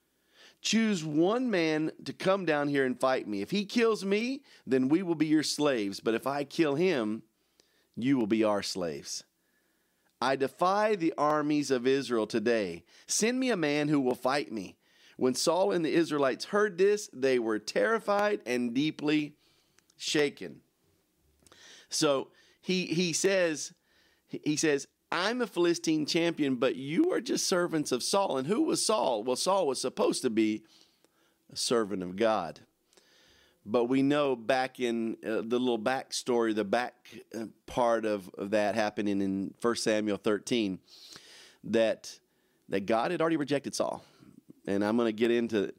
Choose one man to come down here and fight me. If he kills me, then we will be your slaves. But if I kill him, you will be our slaves. I defy the armies of Israel today send me a man who will fight me when Saul and the Israelites heard this they were terrified and deeply shaken so he he says he says I'm a Philistine champion but you are just servants of Saul and who was Saul well Saul was supposed to be a servant of God but we know back in uh, the little back story, the back part of, of that happening in 1 Samuel 13, that that God had already rejected Saul. And I'm going to get into